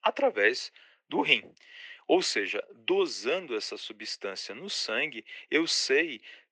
através do rim. Ou seja, dosando essa substância no sangue, eu sei